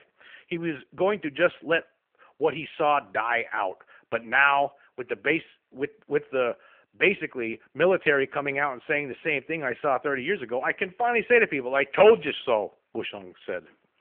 He was going to just let what he saw die out, but now with the base with with the. Basically, military coming out and saying the same thing I saw thirty years ago, I can finally say to people, I told you so, Bushong said.